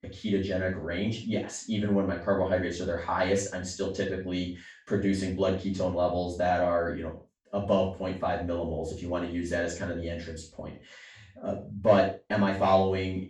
a ketogenic range? Yes. Even when my carbohydrates are their highest, I'm still typically producing blood ketone levels that are, you know, above 0.5 millimoles, if you want to use that as kind of the entrance point. Uh, but am I following